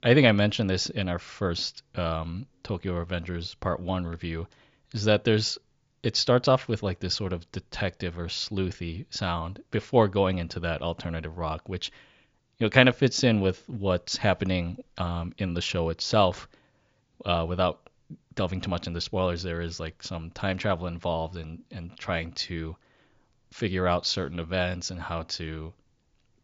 i think i mentioned this in our first um, tokyo avengers part one review is that there's It starts off with like this sort of detective or sleuthy sound before going into that alternative rock, which you know kind of fits in with what's happening um, in the show itself. Uh, Without delving too much into spoilers, there is like some time travel involved and and trying to figure out certain events and how to